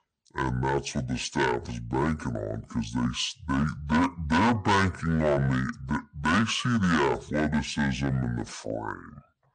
And that's what the staff is banking on because they, they they're, they're banking on the they see the athleticism in the frame.